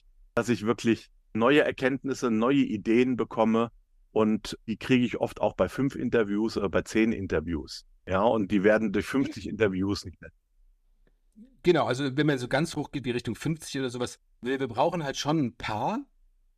dass ich wirklich neue Erkenntnisse, neue Ideen bekomme und die kriege ich oft auch bei fünf Interviews oder bei zehn Interviews. Ja, und die werden durch 50 Interviews nicht mehr. Genau, also wenn man so ganz hoch geht, die Richtung 50 oder sowas, wir brauchen halt schon ein paar,